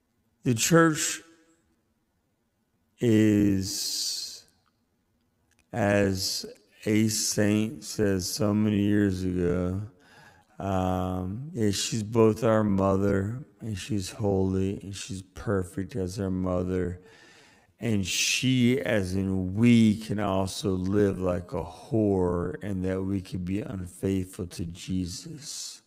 the church is, as a saint says so many years ago, um, and yeah, she's both our mother and she's holy and she's perfect as our mother and she as in we can also live like a whore and that we can be unfaithful to jesus